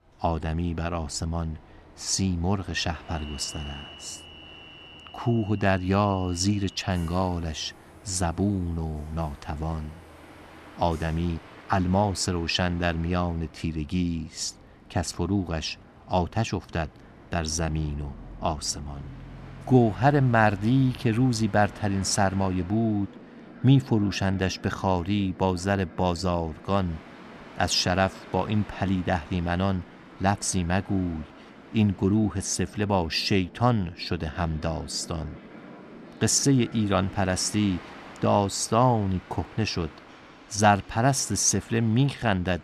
آدمی بر آسمان سی مرغ شه پرگستر است کوه و دریا زیر چنگالش زبون و ناتوان آدمی الماس روشن در میان تیرگی است که از فروغش آتش افتد در زمین و آسمان گوهر مردی که روزی برترین سرمایه بود می فروشندش به خاری با زر بازارگان از شرف با این پلی دهریمنان لفظی مگوی این گروه سفله با شیطان شده هم داستان قصه ایران پرستی داستانی کهنه شد زرپرست سفله می خندد